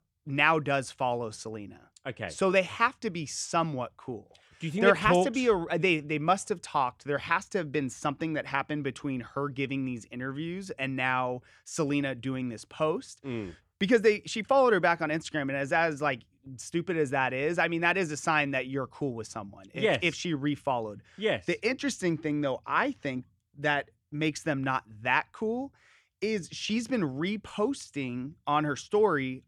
now does follow Selena. Okay. So they have to be somewhat cool. Do you think there has cult- to be a they they must have talked. There has to have been something that happened between her giving these interviews and now Selena doing this post. Mm. Because they she followed her back on Instagram and as as like stupid as that is, I mean that is a sign that you're cool with someone. If, yes. if she refollowed. Yes. The interesting thing though, I think that makes them not that cool is she's been reposting on her story